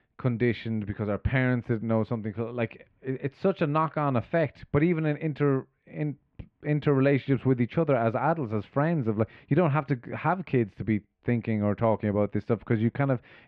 conditioned because our parents didn't know something like it's such a knock on effect, but even an inter in into relationships with each other as adults, as friends of like you don't have to have kids to be thinking or talking about this stuff because you kind of